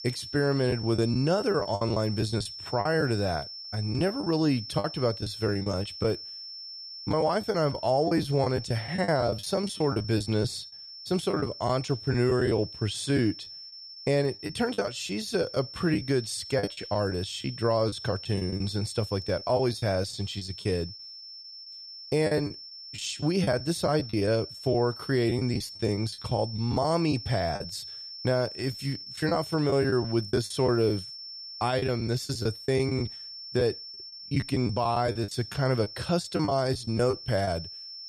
experimented with another online business prior to that. I never really talked about this very much, but my wife and I have always wanted to have some sort of business, some sort of entrepreneurial pursuit. And it, it turns out she's a, a pretty good sketch artist. She draws cartoons and stuff like that always has since she's a kid. And she, we had this idea for creating these things called mommy pads. Now, if you if you're not familiar with this sort of item, this is a thing that you can buy that's a kind of a customized notepad